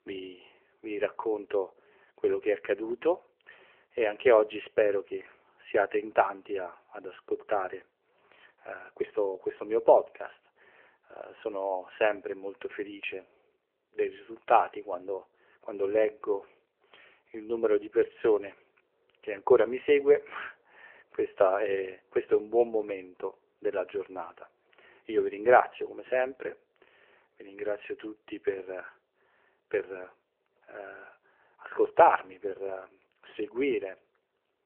vi, vi racconto quello che è accaduto e anche oggi spero che siate in tanti a, ad ascoltare eh, questo questo mio podcast eh, sono sempre molto felice dei risultati quando quando leggo il numero di persone che ancora mi segue questo è questo è un buon momento della giornata io vi ringrazio come sempre vi ringrazio tutti per per eh, ascoltarmi per uh, seguire